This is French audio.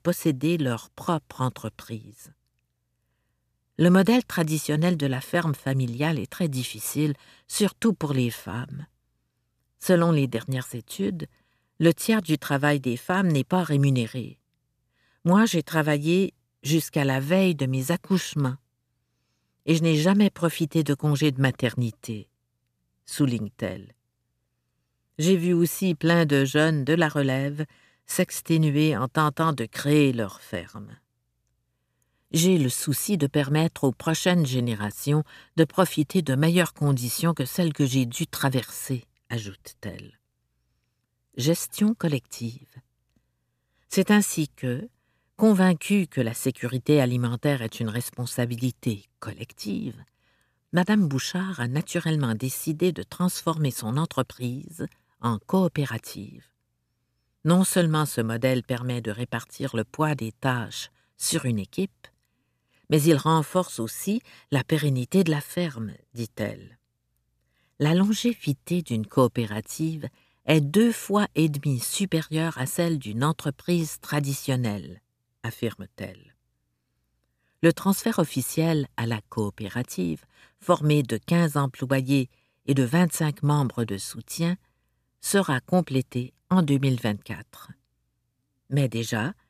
posséder leur propre entreprise. Le modèle traditionnel de la ferme familiale est très difficile, surtout pour les femmes. Selon les dernières études, le tiers du travail des femmes n'est pas rémunéré. Moi, j'ai travaillé jusqu'à la veille de mes accouchements, et je n'ai jamais profité de congés de maternité souligne t-elle. J'ai vu aussi plein de jeunes de la relève s'exténuer en tentant de créer leur ferme. J'ai le souci de permettre aux prochaines générations de profiter de meilleures conditions que celles que j'ai dû traverser, ajoute t-elle. Gestion collective C'est ainsi que, convaincu que la sécurité alimentaire est une responsabilité collective, Madame Bouchard a naturellement décidé de transformer son entreprise en coopérative. Non seulement ce modèle permet de répartir le poids des tâches sur une équipe, mais il renforce aussi la pérennité de la ferme, dit-elle. La longévité d'une coopérative est deux fois et demi supérieure à celle d'une entreprise traditionnelle, affirme-t-elle. Le transfert officiel à la coopérative, formé de 15 employés et de 25 membres de soutien, sera complété en 2024. Mais déjà,